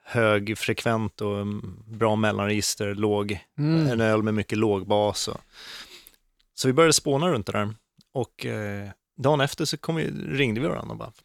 högfrekvent och bra mellanregister, låg, mm. uh, en öl med mycket låg bas och, Så vi började spåna runt det där och uh, dagen efter så kom vi, ringde vi varandra och